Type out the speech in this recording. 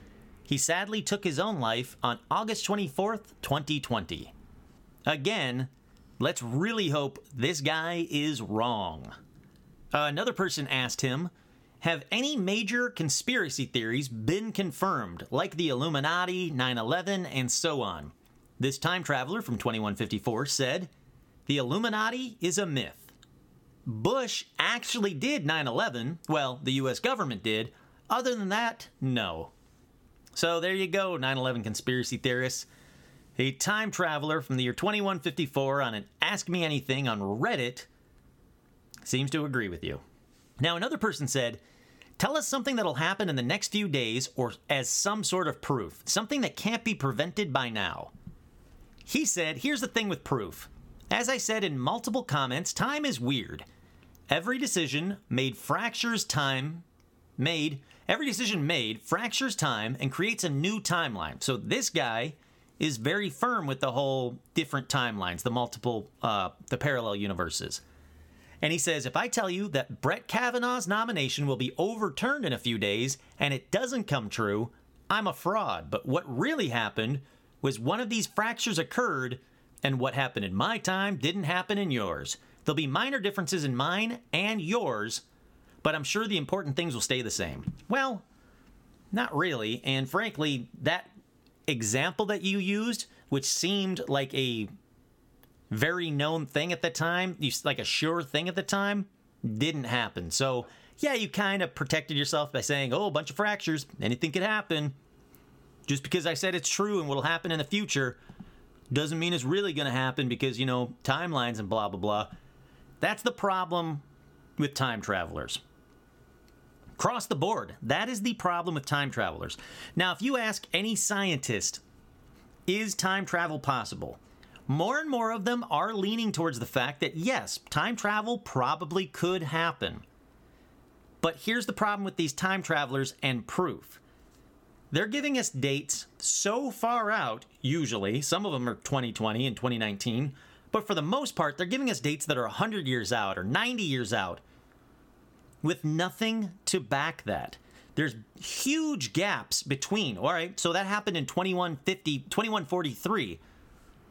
he sadly took his own life on August 24th, 2020. Again, let's really hope this guy is wrong. Uh, another person asked him, Have any major conspiracy theories been confirmed, like the Illuminati, 9 11, and so on? This time traveler from 2154 said, The Illuminati is a myth. Bush actually did 9 11. Well, the US government did. Other than that, no. So there you go, 9 11 conspiracy theorists. A time traveler from the year 2154 on an Ask Me Anything on Reddit seems to agree with you now another person said tell us something that'll happen in the next few days or as some sort of proof something that can't be prevented by now he said here's the thing with proof as i said in multiple comments time is weird every decision made fractures time made every decision made fractures time and creates a new timeline so this guy is very firm with the whole different timelines the multiple uh, the parallel universes and he says, if I tell you that Brett Kavanaugh's nomination will be overturned in a few days and it doesn't come true, I'm a fraud. But what really happened was one of these fractures occurred and what happened in my time didn't happen in yours. There'll be minor differences in mine and yours, but I'm sure the important things will stay the same. Well, not really. And frankly, that example that you used, which seemed like a very known thing at the time like a sure thing at the time didn't happen so yeah you kind of protected yourself by saying oh a bunch of fractures anything could happen just because I said it's true and what will happen in the future doesn't mean it's really going to happen because you know timelines and blah blah blah that's the problem with time travelers cross the board that is the problem with time travelers now if you ask any scientist is time travel possible? More and more of them are leaning towards the fact that yes, time travel probably could happen. But here's the problem with these time travelers and proof. They're giving us dates so far out, usually some of them are 2020 and 2019, but for the most part they're giving us dates that are 100 years out or 90 years out with nothing to back that. There's huge gaps between. All right, so that happened in 2150, 2143,